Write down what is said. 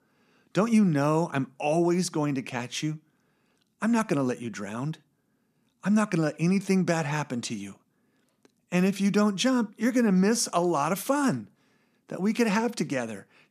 Don't you know I'm always going to catch you? I'm not gonna let you drown. I'm not gonna let anything bad happen to you. And if you don't jump, you're gonna miss a lot of fun that we could have together.